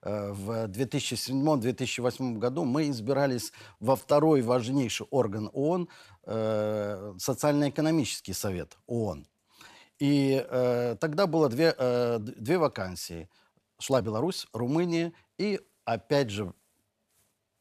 В 2007-2008 году мы избирались во второй важнейший орган ООН, социально-экономический совет ООН. И э, тогда было две, э, две вакансии: шла Беларусь, Румыния, и опять же